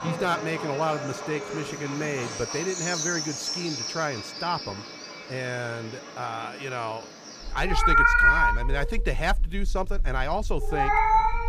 he's not making a lot of the mistakes Michigan made, but they didn't have a very good scheme to try and stop him. And uh, you know. I just think it's time. I mean, I think they have to do something, and I also think,